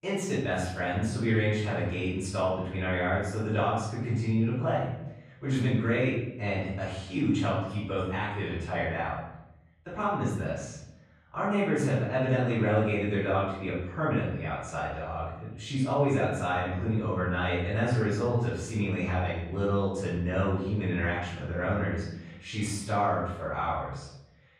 instant best friends, so we arranged to have a gate installed between our yards so the dogs could continue to play, which has been great and a huge help to keep both active and tired out. The problem is this. Our neighbors have evidently relegated their dog to be a permanently outside dog. She's always outside, including overnight. And as a result of seemingly having little to no human interaction with their owners, she's starved for hours.